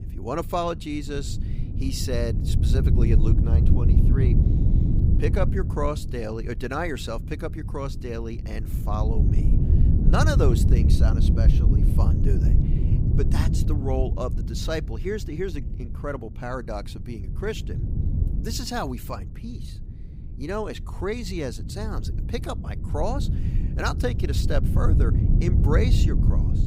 If you want to follow Jesus, he said specifically in luke nine twenty three pick up your cross daily, or deny yourself, pick up your cross daily and follow me." None of those things sound especially fun, do they? But that's the role of the disciple. Here's the, here's the incredible paradox of being a Christian this is how we find peace. You know, as crazy as it sounds, pick up my cross and I'll take it a step further. Embrace your cross,